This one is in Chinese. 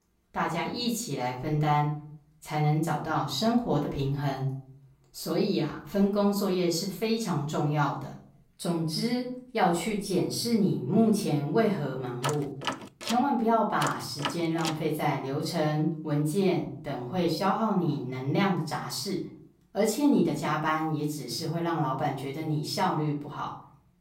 ，大家一起来分担，才能找到生活的平衡。所以啊，分工作业是非常重要的。总之，要去检视你目前为何忙碌。千万不要把时间浪费在流程、文件等会消耗你能量的杂事，而且你的加班也只是会让老板觉得你效率不好